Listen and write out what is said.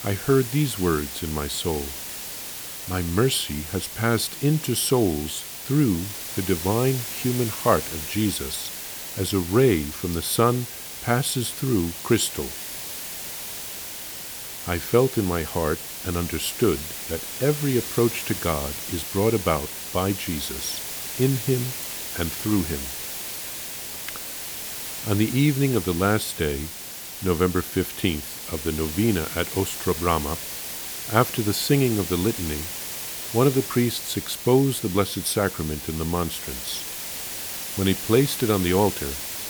I heard these words in my soul My mercy has passed into souls. Through the divine human heart of Jesus as a ray from the sun passes through crystal. I felt in my heart and understood that every approach to God is brought about by Jesus, in Him and through Him. On the evening of the last day, November 15th, of the novena at Ostra Brahma, after the singing of the litany, one of the priests exposed the Blessed Sacrament in the monstrance. When he placed it on the altar,